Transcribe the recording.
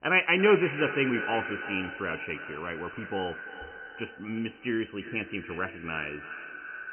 and I, I know this is a thing we've also seen throughout Shakespeare, right? Where people just mysteriously can't seem to recognize